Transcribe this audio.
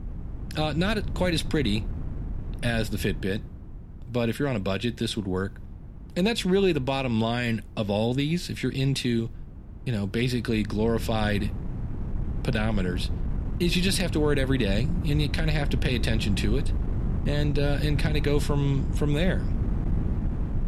Uh, not quite as pretty as the Fitbit, but if you're on a budget, this would work. And that's really the bottom line of all these. If you're into, you know, basically glorified pedometers, is you just have to wear it every day and you kind of have to pay attention to it and uh, and kind of go from, from there.